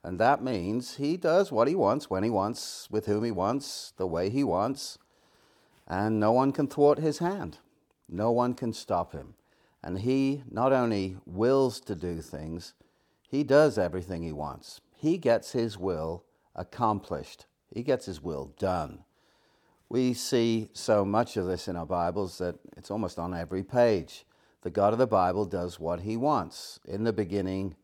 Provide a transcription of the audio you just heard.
And that means he does what he wants, when he wants, with whom he wants, the way he wants, and no one can thwart his hand, no one can stop him. And he not only wills to do things, he does everything he wants. He gets his will accomplished. He gets his will done. We see so much of this in our Bibles that it's almost on every page. The God of the Bible does what he wants. In the beginning,